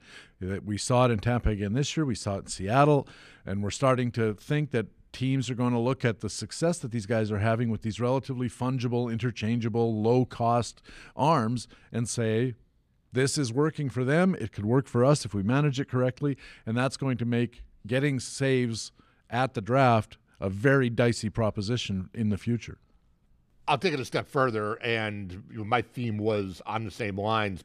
That we saw it in Tampa again this year. We saw it in Seattle, and we're starting to think that. Teams are going to look at the success that these guys are having with these relatively fungible, interchangeable, low cost arms and say, This is working for them. It could work for us if we manage it correctly. And that's going to make getting saves at the draft a very dicey proposition in the future. I'll take it a step further. And my theme was on the same lines,